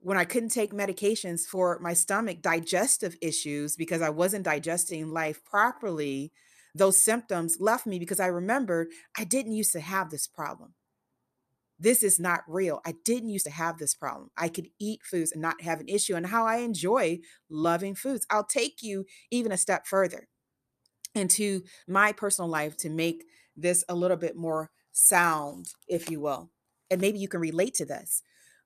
When I couldn't take medications for my stomach, digestive issues because I wasn't digesting life properly, those symptoms left me because I remembered I didn't used to have this problem. This is not real. I didn't used to have this problem. I could eat foods and not have an issue, and how I enjoy loving foods. I'll take you even a step further into my personal life to make this a little bit more sound, if you will. And maybe you can relate to this